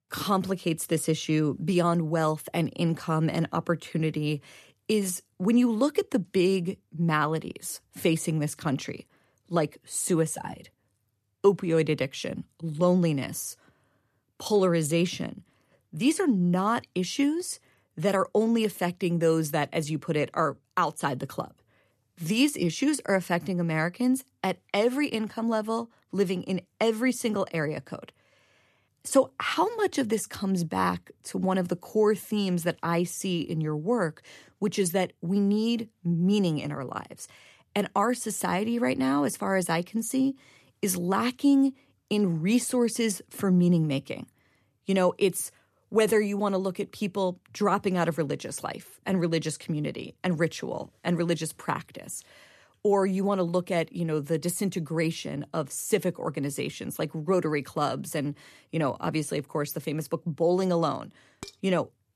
complicates this issue beyond wealth and income and opportunity is when you look at the big maladies facing this country like suicide opioid addiction loneliness polarization these are not issues that are only affecting those that as you put it are outside the club these issues are affecting Americans at every income level, living in every single area code. So, how much of this comes back to one of the core themes that I see in your work, which is that we need meaning in our lives? And our society, right now, as far as I can see, is lacking in resources for meaning making. You know, it's whether you want to look at people dropping out of religious life and religious community and ritual and religious practice or you want to look at you know the disintegration of civic organizations like rotary clubs and you know obviously of course the famous book bowling alone you know